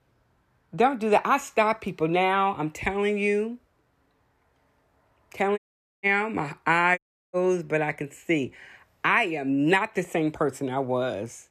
Don't do that. I stop people now. I'm telling you, telling now, my eyes closed, but I can see. I am not the same person I was